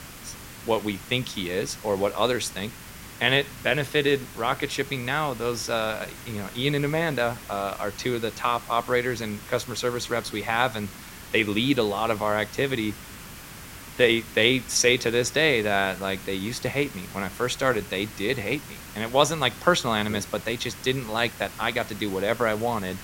what we think he is or what others think and it benefited rocket shipping now those uh you know ian and amanda uh, are two of the top operators and customer service reps we have and they lead a lot of our activity they they say to this day that like they used to hate me when i first started they did hate me and it wasn't like personal animus but they just didn't like that i got to do whatever i wanted